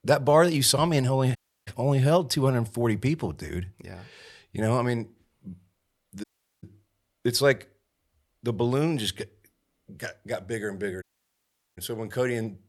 that bar that you saw me in only, only held 240 people, dude. Yeah. You know, I mean, the, it's like the balloon just got, got, got bigger and bigger. And so when Cody and,